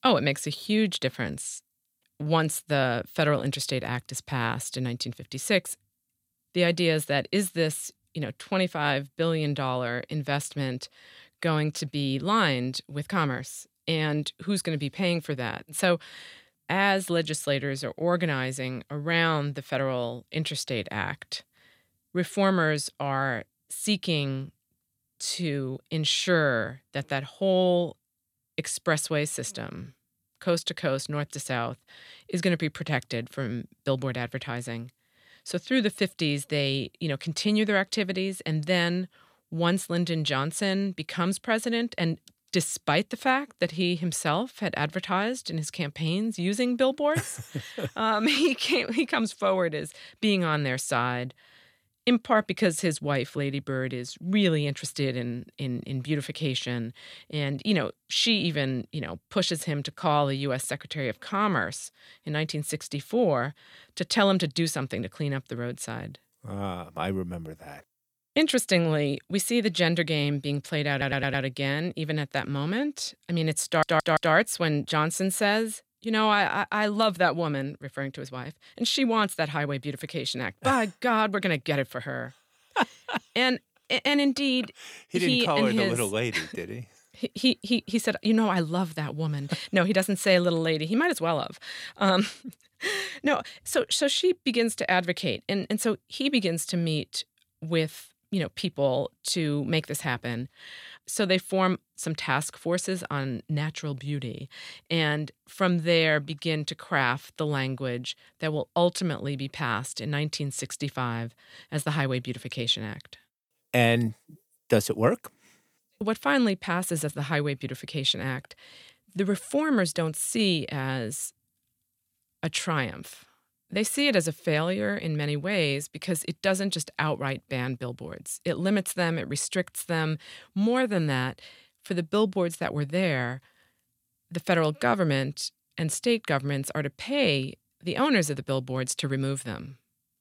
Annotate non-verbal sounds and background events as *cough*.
oh it makes a huge difference once the federal interstate act is passed in 1956 the idea is that is this you know 25 billion dollar investment going to be lined with commerce and who's going to be paying for that so as legislators are organizing around the federal interstate act reformers are seeking to ensure that that whole expressway system coast to coast north to south is going to be protected from billboard advertising so through the 50s they you know continue their activities and then once lyndon johnson becomes president and Despite the fact that he himself had advertised in his campaigns using billboards, *laughs* um, he, came, he comes forward as being on their side, in part because his wife, Lady Bird, is really interested in, in, in beautification. And, you know, she even, you know, pushes him to call the U.S. Secretary of Commerce in 1964 to tell him to do something to clean up the roadside. Um, I remember that. Interestingly, we see the gender game being played out again, even at that moment. I mean, it starts when Johnson says, "You know, I I, I love that woman," referring to his wife, and she wants that highway beautification act. *laughs* By God, we're going to get it for her. And and indeed, *laughs* he didn't he, call her his, the little lady, did he? He, he? he he said, "You know, I love that woman." *laughs* no, he doesn't say a little lady. He might as well have. Um, *laughs* no, so so she begins to advocate, and, and so he begins to meet with you know people to make this happen so they form some task forces on natural beauty and from there begin to craft the language that will ultimately be passed in 1965 as the highway beautification act and does it work what finally passes as the highway beautification act the reformers don't see as a triumph they see it as a failure in many ways because it doesn't just outright ban billboards. It limits them, it restricts them. More than that, for the billboards that were there, the federal government and state governments are to pay the owners of the billboards to remove them.